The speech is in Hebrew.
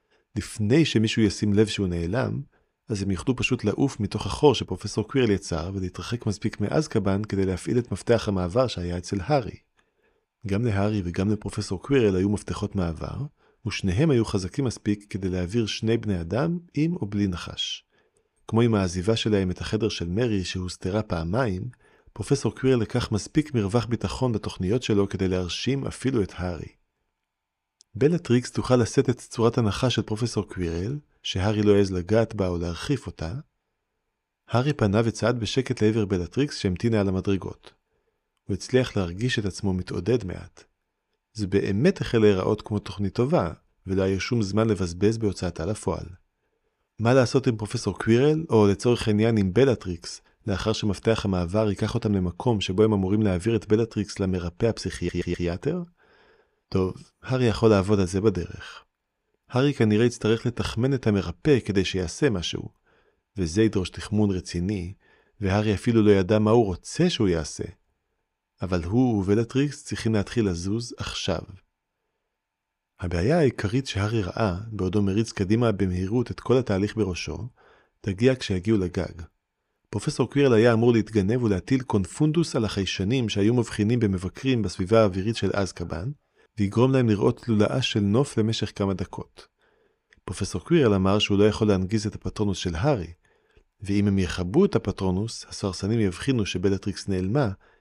לפני שמישהו ישים לב שהוא נעלם, אז הם יוכלו פשוט לעוף מתוך החור שפרופסור קווירל יצר, ולהתרחק מספיק מאזקבן כדי להפעיל את מפתח המעבר שהיה אצל הארי. גם להארי וגם לפרופסור קווירל היו מפתחות מעבר, ושניהם היו חזקים מספיק כדי להעביר שני בני אדם, עם או בלי נחש. כמו עם העזיבה שלהם את החדר של מרי שהוסתרה פעמיים, פרופסור קווירל לקח מספיק מרווח ביטחון בתוכניות שלו כדי להרשים אפילו את הארי. בלטריקס תוכל לשאת את צורת הנחה של פרופסור קווירל, שהארי לא העז לגעת בה או להרחיף אותה. הארי פנה וצעד בשקט לעבר בלטריקס שהמתינה על המדרגות. הוא הצליח להרגיש את עצמו מתעודד מעט. זה באמת החל להיראות כמו תוכנית טובה, ולא היה שום זמן לבזבז בהוצאתה לפועל. מה לעשות עם פרופסור קווירל, או לצורך העניין עם בלטריקס, לאחר שמפתח המעבר ייקח אותם למקום שבו הם אמורים להעביר את בלטריקס למרפא הפסיכיאטר? טוב, הארי יכול לעבוד על זה בדרך. הארי כנראה יצטרך לתחמן את המרפא כדי שיעשה משהו, וזה ידרוש תחמון רציני, והארי אפילו לא ידע מה הוא רוצה שהוא יעשה. אבל הוא ובלטריקס צריכים להתחיל לזוז עכשיו. הבעיה העיקרית שהארי ראה, בעודו מריץ קדימה במהירות את כל התהליך בראשו, תגיע כשיגיעו לגג. פרופסור קווירל היה אמור להתגנב ולהטיל קונפונדוס על החיישנים שהיו מבחינים במבקרים בסביבה האווירית של אזקבאן, ויגרום להם לראות תלולאה של נוף למשך כמה דקות. פרופסור קווירל אמר שהוא לא יכול להנגיז את הפטרונוס של הארי, ואם הם יכבו את הפטרונוס, הסוהרסנים יבחינו שבלטריקס נעלמה,